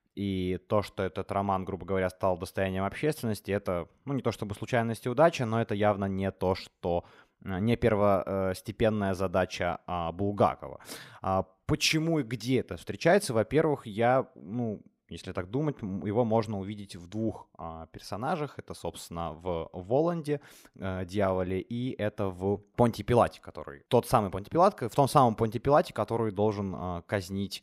И то, что этот роман, грубо говоря, стал достоянием общественности, это ну, не то чтобы случайность и удача, но это явно не то, что не первостепенная задача а Булгакова. А почему и где это встречается? Во-первых, я, ну если так думать, его можно увидеть в двух э, персонажах. Это, собственно, в Воланде э, дьяволе, и это в Понти Пилате, который. Тот самый Понти в том самом Понти Пилате, который должен э, казнить